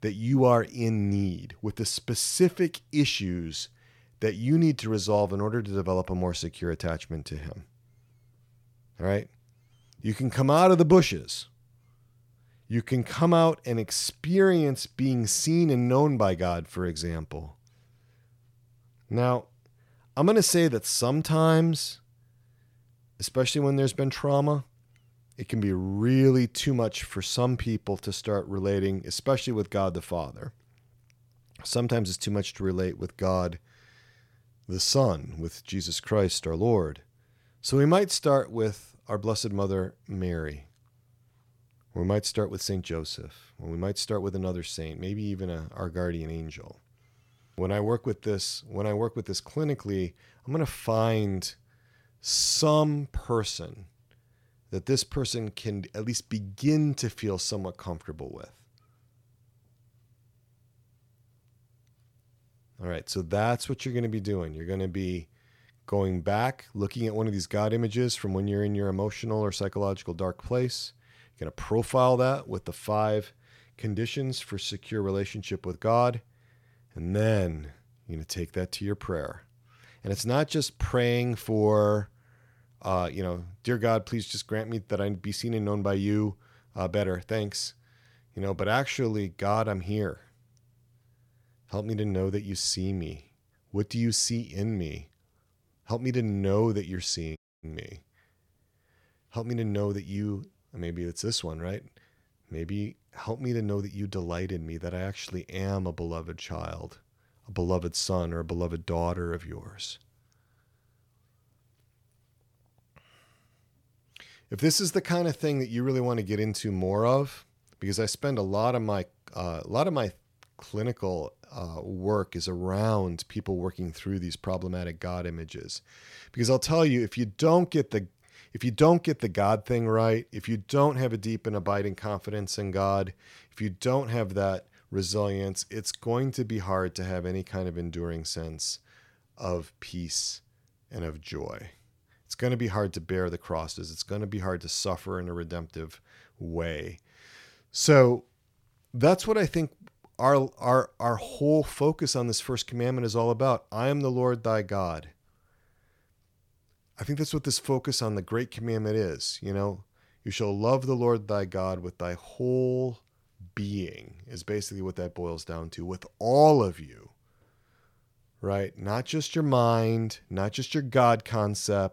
that you are in need, with the specific issues that you need to resolve in order to develop a more secure attachment to Him. All right? You can come out of the bushes. You can come out and experience being seen and known by God, for example. Now, I'm going to say that sometimes, especially when there's been trauma, it can be really too much for some people to start relating, especially with God the Father. Sometimes it's too much to relate with God the Son, with Jesus Christ, our Lord. So we might start with our Blessed Mother Mary we might start with saint joseph or we might start with another saint maybe even a, our guardian angel when i work with this when i work with this clinically i'm going to find some person that this person can at least begin to feel somewhat comfortable with all right so that's what you're going to be doing you're going to be going back looking at one of these god images from when you're in your emotional or psychological dark place gonna profile that with the five conditions for secure relationship with God and then you're gonna take that to your prayer and it's not just praying for uh, you know dear God please just grant me that I'd be seen and known by you uh, better thanks you know but actually God I'm here help me to know that you see me what do you see in me help me to know that you're seeing me help me to know that you Maybe it's this one, right? Maybe help me to know that you delight in me, that I actually am a beloved child, a beloved son, or a beloved daughter of yours. If this is the kind of thing that you really want to get into more of, because I spend a lot of my uh, a lot of my clinical uh, work is around people working through these problematic God images, because I'll tell you, if you don't get the if you don't get the God thing right, if you don't have a deep and abiding confidence in God, if you don't have that resilience, it's going to be hard to have any kind of enduring sense of peace and of joy. It's going to be hard to bear the crosses. It's going to be hard to suffer in a redemptive way. So that's what I think our, our, our whole focus on this first commandment is all about I am the Lord thy God. I think that's what this focus on the great commandment is, you know. You shall love the Lord thy God with thy whole being is basically what that boils down to with all of you. Right? Not just your mind, not just your god